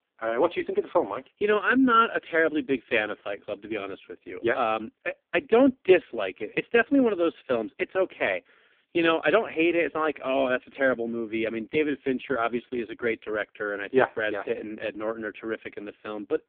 Uh, what do you think of the film, Mike? You know, I'm not a terribly big fan of Fight Club, to be honest with you. Yeah. Um, I, I don't dislike it. It's definitely one of those films. It's okay. You know, I don't hate it. It's not like, oh, that's a terrible movie. I mean, David Fincher obviously is a great director, and I think yeah, Brad yeah. Pitt and Ed Norton are terrific in the film. But